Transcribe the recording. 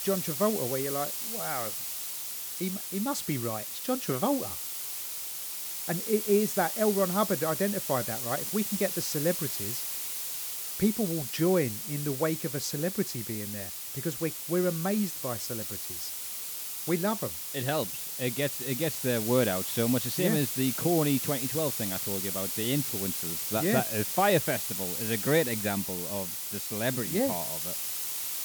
John Travolta where you're like, wow. He, he must be right. It's John Travolta. And it is that L. Ron Hubbard identified that, right? If we can get the celebrities, people will join in the wake of a celebrity being there because we're, we're amazed by celebrities. We love them. It helps. It gets it gets their word out so much. The same yeah. as the corny 2012 thing I told you about, the influencers. The yeah. uh, Fire Festival is a great example of the celebrity yeah. part of it